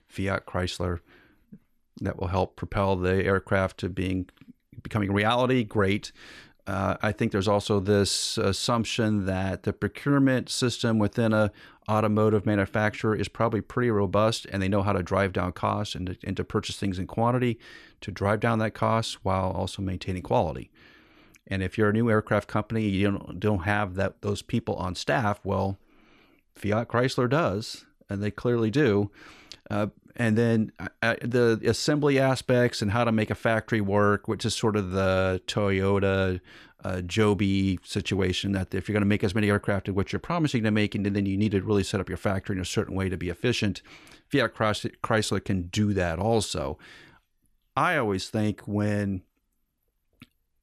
Fiat Chrysler that will help propel the aircraft to being becoming reality. Great. Uh, I think there's also this assumption that the procurement system within a automotive manufacturer is probably pretty robust, and they know how to drive down costs and to, and to purchase things in quantity to drive down that cost while also maintaining quality. And if you're a new aircraft company, you don't don't have that those people on staff. Well, Fiat Chrysler does, and they clearly do. Uh, and then uh, the assembly aspects and how to make a factory work, which is sort of the Toyota, uh, Joby situation, that if you're going to make as many aircraft as what you're promising to make, and then you need to really set up your factory in a certain way to be efficient, Fiat Chrysler can do that also. I always think when